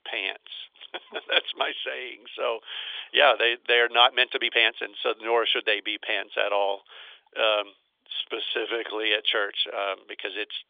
pants that's my saying so yeah they're they not meant to be pants and so nor should they be pants at all um, specifically at church um, because it's